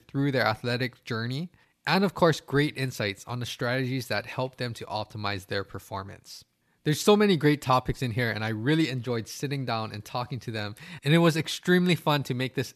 through their athletic journey and of course great insights on the strategies that helped them to optimize their performance there's so many great topics in here, and I really enjoyed sitting down and talking to them. And it was extremely fun to make this